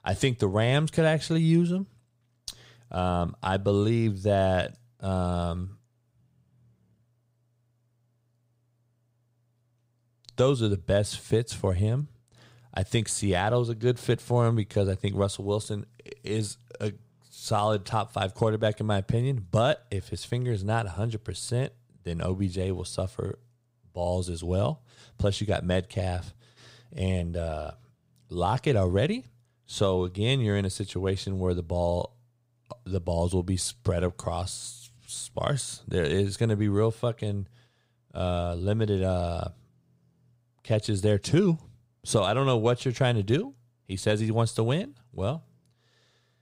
I think the Rams could actually use him. Um, I believe that um, those are the best fits for him. I think Seattle's a good fit for him because I think Russell Wilson is a solid top five quarterback in my opinion. But if his finger is not hundred percent, then OBJ will suffer balls as well. Plus you got Medcalf and uh it already. So again, you're in a situation where the ball the balls will be spread across sparse. There is gonna be real fucking uh limited uh catches there too. So I don't know what you're trying to do. He says he wants to win. Well